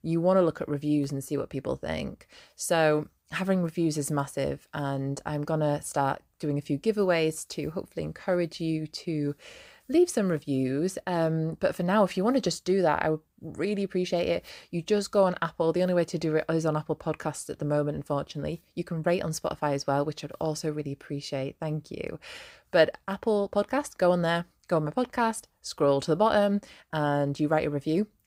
you want to look at reviews and see what people think so having reviews is massive and i'm going to start doing a few giveaways to hopefully encourage you to leave some reviews um, but for now if you want to just do that i would really appreciate it you just go on apple the only way to do it is on apple podcasts at the moment unfortunately you can rate on spotify as well which i'd also really appreciate thank you but apple podcast go on there go on my podcast scroll to the bottom and you write a review